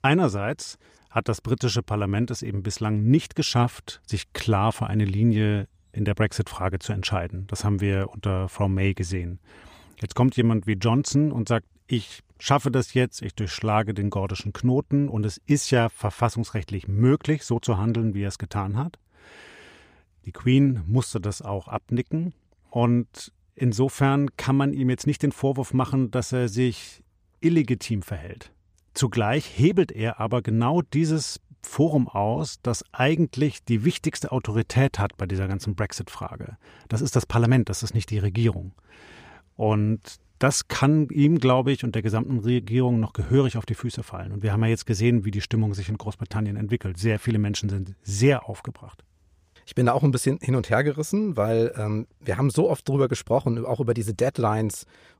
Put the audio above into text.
Einerseits hat das britische Parlament es eben bislang nicht geschafft, sich klar für eine Linie in der Brexit-Frage zu entscheiden. Das haben wir unter Frau May gesehen. Jetzt kommt jemand wie Johnson und sagt, ich schaffe das jetzt, ich durchschlage den gordischen Knoten und es ist ja verfassungsrechtlich möglich, so zu handeln, wie er es getan hat. Die Queen musste das auch abnicken und Insofern kann man ihm jetzt nicht den Vorwurf machen, dass er sich illegitim verhält. Zugleich hebelt er aber genau dieses Forum aus, das eigentlich die wichtigste Autorität hat bei dieser ganzen Brexit-Frage. Das ist das Parlament, das ist nicht die Regierung. Und das kann ihm, glaube ich, und der gesamten Regierung noch gehörig auf die Füße fallen. Und wir haben ja jetzt gesehen, wie die Stimmung sich in Großbritannien entwickelt. Sehr viele Menschen sind sehr aufgebracht. Ich bin da auch ein bisschen hin und her gerissen, weil ähm, wir haben so oft darüber gesprochen, auch über diese Deadlines,